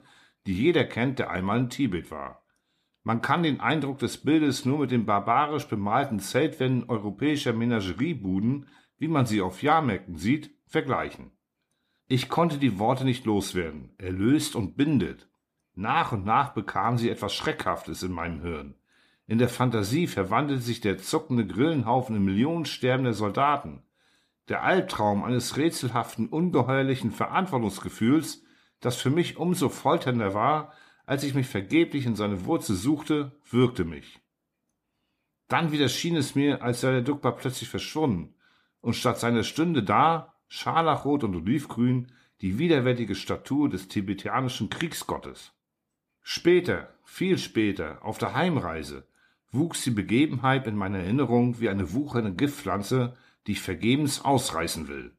die jeder kennt, der einmal in Tibet war. Man kann den Eindruck des Bildes nur mit den barbarisch bemalten Zeltwänden europäischer Menageriebuden, wie man sie auf Jahrmärkten sieht, vergleichen. Ich konnte die Worte nicht loswerden, erlöst und bindet. Nach und nach bekamen sie etwas Schreckhaftes in meinem Hirn. In der Fantasie verwandelte sich der zuckende Grillenhaufen in Millionen sterbende Soldaten. Der Albtraum eines rätselhaften, ungeheuerlichen Verantwortungsgefühls, das für mich umso folternder war, als ich mich vergeblich in seine Wurzel suchte, wirkte mich. Dann wieder schien es mir, als sei der Dukpa plötzlich verschwunden und statt seiner Stünde da, scharlachrot und olivgrün, die widerwärtige Statue des tibetanischen Kriegsgottes. Später, viel später, auf der Heimreise, wuchs die Begebenheit in meiner Erinnerung wie eine wuchernde Giftpflanze, die ich vergebens ausreißen will.